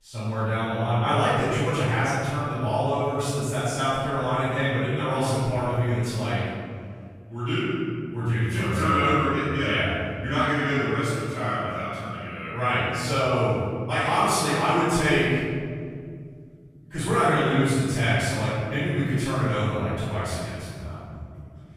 somewhere down the line. I like that Georgia hasn't turned the ball over since that South Carolina game, but isn't there also part of you that's like, we're due we're due to turn it, turn over. it over again yeah, yeah. you're not going to go the rest of time without turning it over right so like honestly i would take because we're not going to lose to tech so like maybe we could turn it over like twice against them